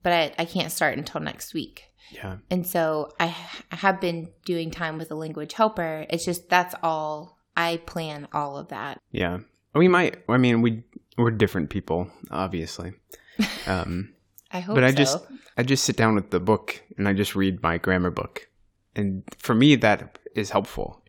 but I, I can't start until next week. Yeah. And so I have been doing time with a language helper. It's just that's all. I plan all of that. Yeah. We might. I mean, we, we're different people, obviously. Um I hope but I so. just I just sit down with the book and I just read my grammar book, and for me that is helpful.